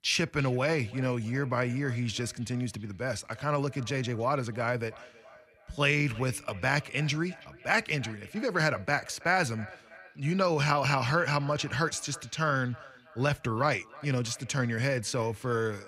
chipping away. You know, year by year he just continues to be the best. I kind of look at JJ Watt as a guy that played with a back injury, a back injury. If you've ever had a back spasm, you know how how hurt how much it hurts just to turn left or right. You know just to turn your head. So for